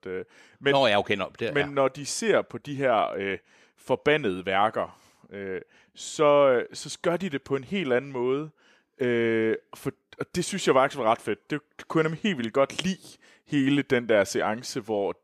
Øh, men, nå, ja, okay, nå, det ja. Men når de ser på de her øh, forbandede værker, øh, så, så gør de det på en helt anden måde, øh, for, og det synes jeg faktisk var ret fedt. Det kunne jeg nemlig helt vildt godt lide, hele den der seance, hvor